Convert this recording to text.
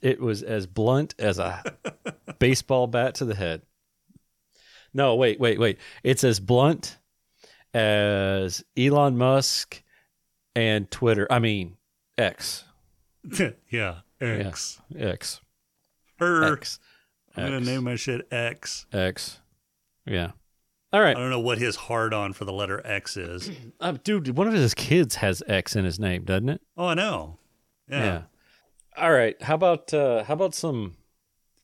It was as blunt as a baseball bat to the head. No, wait, wait, wait. It's as blunt. As Elon Musk and Twitter, I mean X, yeah X. Yes. X X er, X. I'm gonna name my shit X X. Yeah, all right. I don't know what his hard on for the letter X is, uh, dude. One of his kids has X in his name, doesn't it? Oh, I know. Yeah. yeah. All right. How about uh how about some?